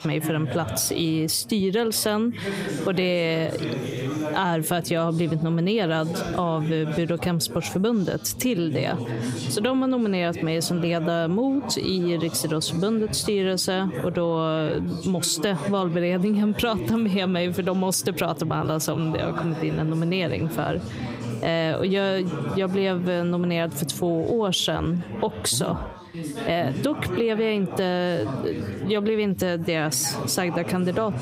mig för en plats i styrelsen. och Det är för att jag har blivit nominerad av Byråkampsportsförbundet till det. Så de har nominerat mig som ledamot i Riksidrottsförbundets styrelse och då måste valberedningen prata med mig för de måste prata med alla som det har kommit in en nominering för. Eh, och jag, jag blev nominerad för två år sedan också. Mm. Eh, dock blev jag, inte, jag blev inte deras sagda kandidat